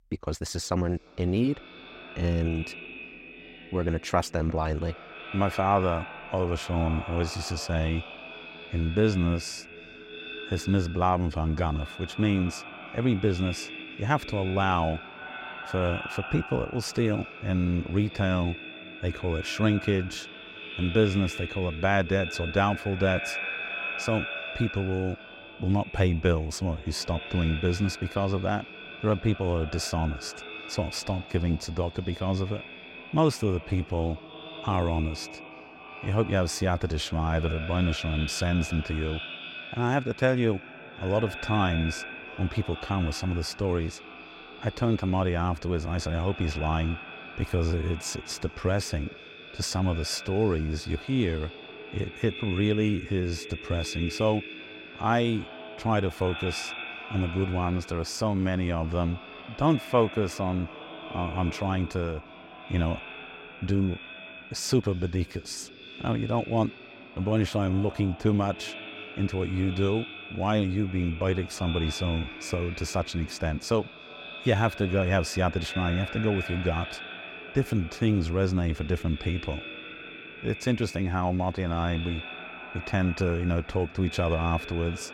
because this is someone in need and we're going to trust them blindly? my father, oliver Shalom, always used to say, in business, it's misblaben von gernoff, which means every business, you have to allow for, for people that will steal. in retail, they call it shrinkage. In business, they call it bad debts or doubtful debts. So people will, will not pay bills, or you stop doing business because of that. There are people who are dishonest, so I'll stop giving to because of it. Most of the people are honest. You hope you have siyata Dishma that a bainishelem sends them to you. And I have to tell you, a lot of times when people come with some of the stories, I turn to Mahdi afterwards and I say, I hope he's lying. Because it's, it's depressing to some of the stories you hear. It, it really is depressing. So I try to focus on the good ones. There are so many of them. Don't focus on, on, on trying to, you know, do super badikas. You know, you don't want to looking too much into what you do. Why are you being badik somebody so, so to such an extent? So you have to go you have Siat you have to go with your gut. Different things resonate for different people. It's interesting how Marty and I, we, we tend to you know talk to each other afterwards.